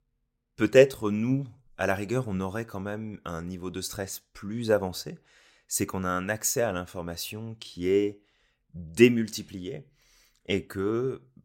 peut-être nous, à la rigueur, on aurait quand même un niveau de stress plus avancé, c'est qu'on a un accès à l'information qui est démultiplié et que